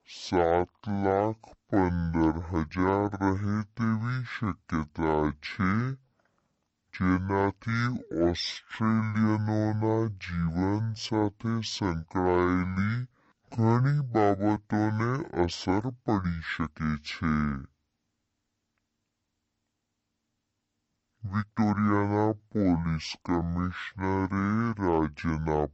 સાત લાખ પંદર હજાર રહે તેવી શક્યતા છે જેનાથી ઓસ્ટ્રેલિયનોના જીવન સાથે સંકળાયેલી ઘણી બાબતોને અસર પડી શકે છે વિક્ટોરિયાના પોલીસ કમિશનરે રાજ્યના